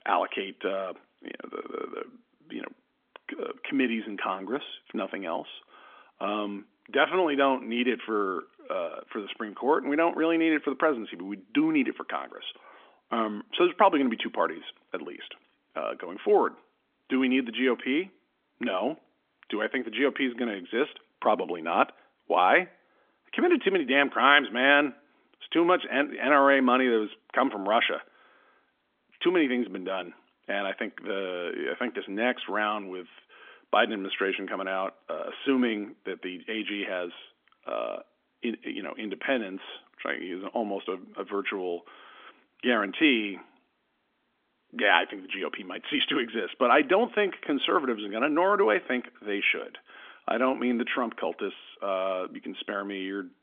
allocate uh, you know, the, the, the you know, c- uh, committees in Congress, if nothing else. Um, definitely don't need it for, uh, for the Supreme Court. And we don't really need it for the presidency, but we do need it for Congress. Um, so there's probably going to be two parties at least uh, going forward. Do we need the GOP? No, do I think the GOP is going to exist? Probably not. Why? I committed too many damn crimes, man. It's too much N- NRA money that has come from Russia. Too many things have been done, and I think the I think this next round with Biden administration coming out, uh, assuming that the AG has uh, in, you know independence, which I, is almost a, a virtual guarantee yeah i think the gop might cease to exist but i don't think conservatives are going to nor do i think they should i don't mean the trump cultists uh, you can spare me your